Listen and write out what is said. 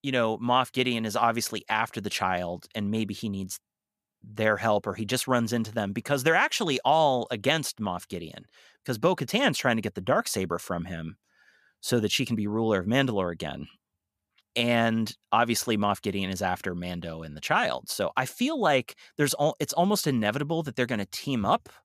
you know, Moff Gideon is obviously after the child and maybe he needs their help or he just runs into them because they're actually all against Moff Gideon because Bo-Katan's trying to get the dark saber from him. So that she can be ruler of Mandalore again, and obviously Moff Gideon is after Mando and the child. So I feel like there's al- it's almost inevitable that they're going to team up